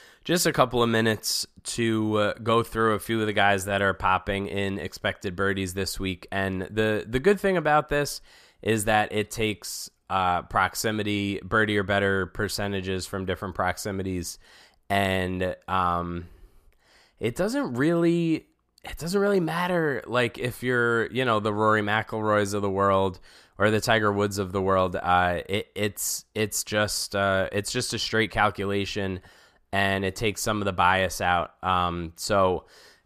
just a couple of minutes to uh, go through a few of the guys that are popping in expected birdies this week. And the the good thing about this is that it takes uh, proximity birdie or better percentages from different proximities, and um, it doesn't really it doesn't really matter like if you're you know the Rory McIlroys of the world. Or the Tiger Woods of the world, uh, it, it's it's just uh, it's just a straight calculation, and it takes some of the bias out. Um, so,